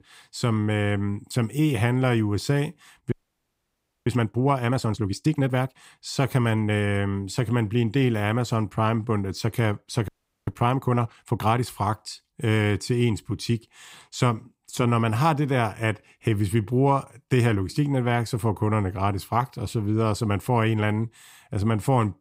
som øh, som e handler i USA hvis man bruger Amazons logistiknetværk så kan, man, øh, så kan man blive en del af Amazon Prime bundet så kan så Prime kunder få gratis fragt øh, til ens butik så, så når man har det der at hey, hvis vi bruger det her logistiknetværk så får kunderne gratis fragt osv., så så man får en eller anden altså man får en,